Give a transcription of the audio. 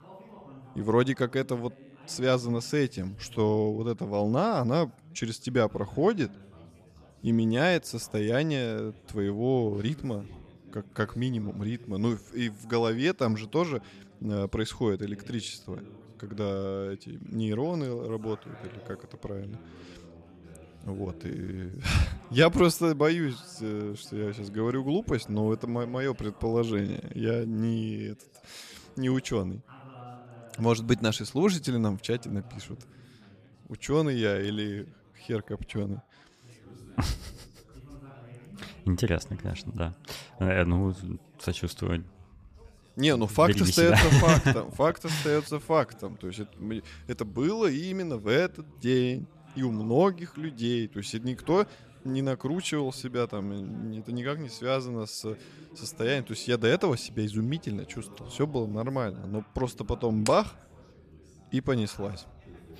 И вроде как это вот Связано с этим, что вот эта волна, она через тебя проходит и меняет состояние твоего ритма, как, как минимум ритма. Ну и в, и в голове там же тоже э, происходит электричество, когда эти нейроны работают или как это правильно. Вот, и я просто боюсь, что я сейчас говорю глупость, но это мое предположение, я не ученый. Может быть, наши слушатели нам в чате напишут. Ученый я или хер копченый. Интересно, конечно, да. Э, ну, сочувствую. Не, ну факт Береги остается себя. фактом. Факт остается фактом. То есть это, это было именно в этот день. И у многих людей. То есть это никто не накручивал себя там, это никак не связано с состоянием. То есть я до этого себя изумительно чувствовал, все было нормально, но просто потом бах и